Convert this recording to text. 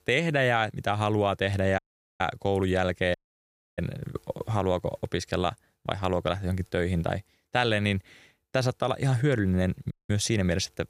tehdä ja mitä haluaa tehdä ja koulun jälkeen, haluaako opiskella vai haluaako lähteä johonkin töihin tai tälleen, niin tämä saattaa olla ihan hyödyllinen myös siinä mielessä, että